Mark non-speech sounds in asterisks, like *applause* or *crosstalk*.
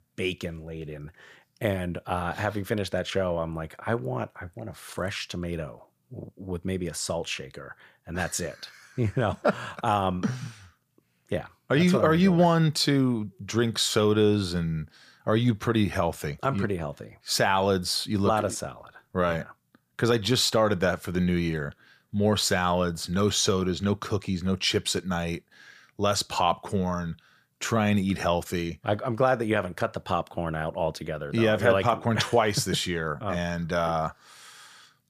bacon laden. And uh, having finished that show, I'm like I want I want a fresh tomato with maybe a salt shaker and that's it, you know? *laughs* um, yeah. Are you, are you with. one to drink sodas and are you pretty healthy? I'm you, pretty healthy. Salads. You look a lot of salad. You, right. I Cause I just started that for the new year. More salads, no sodas, no cookies, no chips at night, less popcorn, trying to eat healthy. I, I'm glad that you haven't cut the popcorn out altogether. Though. Yeah. I've They're had like... popcorn twice this year. *laughs* oh, and, okay. uh,